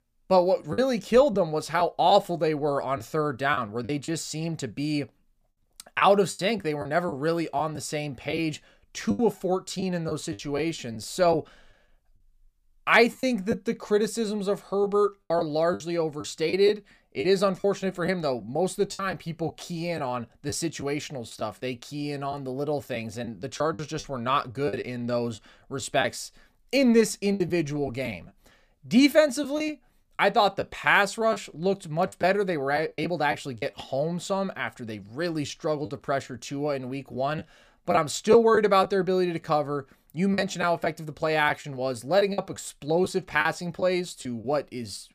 But what really killed them was how awful they were on third down, where they just seemed to be out of sync. They were never really on the same page, 2 of 14 in those situations. So I think that the criticisms of Herbert are largely overstated. It is unfortunate for him, though. Most of the time, people key in on the situational stuff. They key in on the little things, and the Chargers just were not good in those respects in this individual game. Defensively, I thought the pass rush looked much better. They were able to actually get home some after they really struggled to pressure Tua in week one, but I'm still worried about their ability to cover. You mentioned how effective the play action was, letting up explosive passing plays to what is